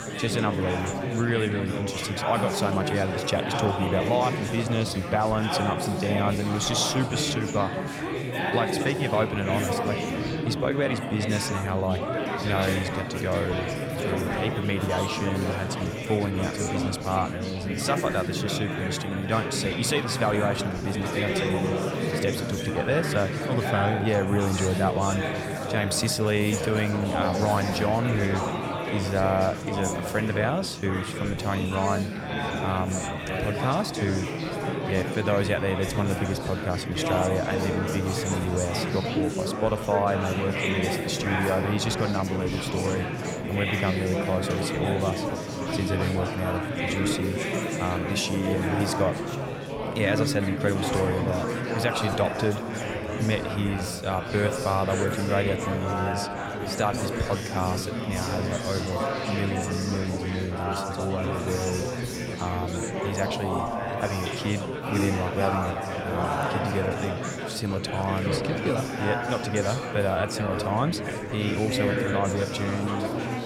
Just an unbelievable, really, really interesting. So I got so much out of this chat just talking about life and business and balance and ups and downs. And he was just super, super like speaking of open and honest, like he spoke about his business and how like, you know, he's got to go through heap of mediation and had some falling outs with business partners and stuff like that. That's just super interesting. And you don't see you see this valuation of a business, but you don't see all the steps it took to get there. So all the failures. Yeah, really enjoyed that one. James Sicily doing uh, Ryan John, who is uh is a, a friend of ours who's from the Tony and Ryan um podcast who yeah, for those out there that's one of the biggest podcasts in Australia and even biggest in the US. It got bought by Spotify and they work here with us at the studio. But he's just got an unbelievable story and we've become really close, obviously all of us, since they've been working out of Producey um this year and he's got yeah, as I said, an incredible story of that. he was actually adopted, met his uh, birth father, worked in radio for years started this podcast that now has like over millions and millions and millions of listens all over the world. Um, he's actually having a kid within, like we're having a um, kid together at the similar times. Having a kid together. Yeah, not together, but uh, at similar times. He also went through an IVF journey,